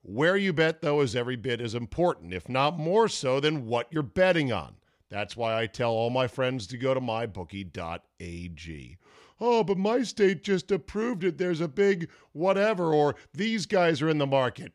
where you bet though is every bit as important, if not more so than what you're betting on. That's why I tell all my friends to go to mybookie.ag. Oh, but my state just approved it. There's a big whatever, or these guys are in the market.